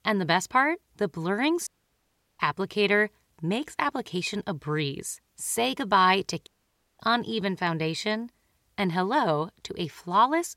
And the best part the blurring applicator makes application a breeze. Say goodbye to cakey, uneven foundation. And hello to a flawless,